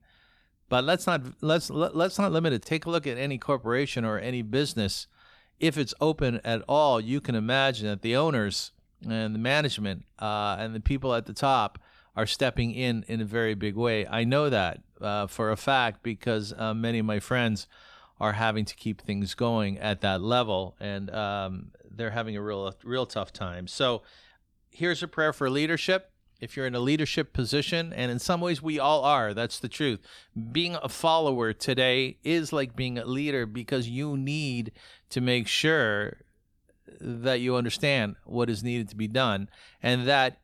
but let's not let's let, let's not limit it take a look at any corporation or any business if it's open at all you can imagine that the owners and the management uh, and the people at the top are stepping in in a very big way i know that uh, for a fact because uh, many of my friends are having to keep things going at that level, and um, they're having a real, real tough time. So, here's a prayer for leadership. If you're in a leadership position, and in some ways we all are, that's the truth. Being a follower today is like being a leader because you need to make sure that you understand what is needed to be done, and that